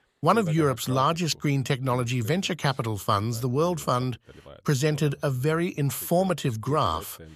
One of Europe's largest green technology venture capital funds, the World Fund, presented a very informative graph